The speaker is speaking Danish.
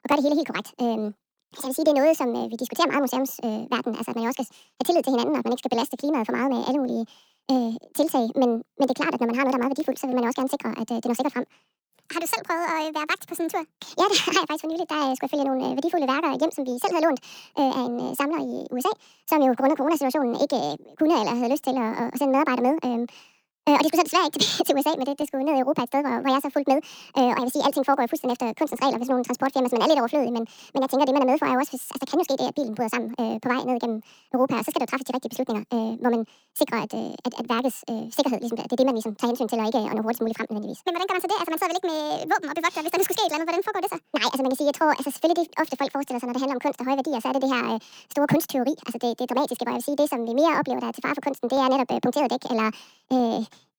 og gør det hele helt korrekt. Øhm, altså jeg vil sige, det er noget, som øh, vi diskuterer meget i museumsverdenen, øh, altså at man jo også skal have tillid til hinanden, og at man ikke skal belaste klimaet for meget med alle mulige øh, tiltag. Men, men det er klart, at når man har noget, der er meget værdifuldt, så vil man jo også gerne sikre, at øh, det når sikkert frem. Har du selv prøvet at være vagt på sådan en tur? Ja, det har jeg faktisk for nyligt. Der skulle jeg følge nogle værdifulde værker hjem, som vi selv havde lånt af en samler i USA, som jo grundet coronasituationen ikke kunne eller havde lyst til at sende en medarbejder med og det skulle så desværre ikke tilbage til USA, men det, det skulle ned i Europa et sted, hvor, hvor jeg er så fulgt med. og jeg vil sige, at alting foregår jo fuldstændig efter kunstens regler hvis nogen nogle transportfirmaer, man er lidt overflødig, men, men jeg tænker, det, man er med for, er jo også, hvis, altså, der kan jo ske det, at bilen bryder sammen øh, på vej ned gennem Europa, og så skal der jo træffes de rigtige beslutninger, øh, hvor man sikre, at, øh, at, at værkets øh, sikkerhed, ligesom, det er det, man ligesom, tager hensyn til, og ikke øh, at nå hurtigst muligt frem, nødvendigvis. Men hvordan gør man så det? Altså, man sidder vel ikke med våben og bevogter, hvis der nu skulle ske et eller andet. Hvordan foregår det så? Nej, altså, man kan sige, jeg tror, altså, selvfølgelig, det ofte, folk forestiller sig, når det handler om kunst og høje værdier, så er det det her øh, store kunstteori. Altså, det, det dramatiske, hvor jeg vil sige, det, som vi mere oplever, der er til fare for kunsten, det er netop øh, punkteret, dæk, eller... Øh,